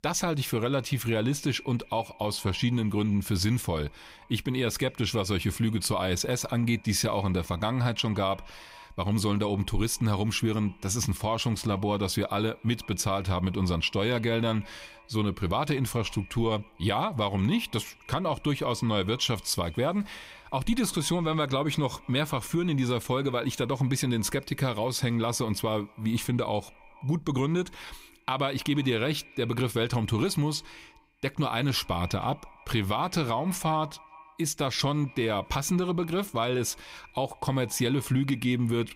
Das halte ich für relativ realistisch und auch aus verschiedenen Gründen für sinnvoll. Ich bin eher skeptisch, was solche Flüge zur ISS angeht, die es ja auch in der Vergangenheit schon gab. Warum sollen da oben Touristen herumschwirren? Das ist ein Forschungslabor, das wir alle mitbezahlt haben mit unseren Steuergeldern. So eine private Infrastruktur? Ja, warum nicht? Das kann auch durchaus ein neuer Wirtschaftszweig werden. Auch die Diskussion werden wir, glaube ich, noch mehrfach führen in dieser Folge, weil ich da doch ein bisschen den Skeptiker raushängen lasse und zwar, wie ich finde, auch gut begründet. Aber ich gebe dir recht, der Begriff Weltraumtourismus deckt nur eine Sparte ab. Private Raumfahrt ist das schon der passendere Begriff, weil es auch kommerzielle Flüge geben wird,